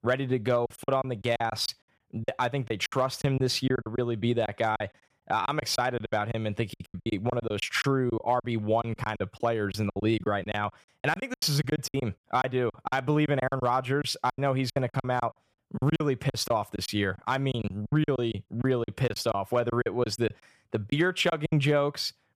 ready to go, foot on the gas. I think they trust him this year to really be that guy. I'm excited about him and think he could be one of those true RB one kind of players in the league right now. And I think this is a good team. I do. I believe in Aaron Rodgers. I know he's going to come out really pissed off this year. I mean, really, really pissed off. Whether it was the the beer chugging jokes,